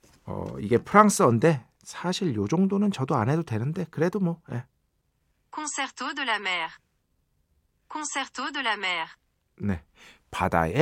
어, 이게 프랑스 어인데 사실 요 정도는 저도 안 해도 되는데 그래도 뭐, 콘서 de la 콘서 de la 네.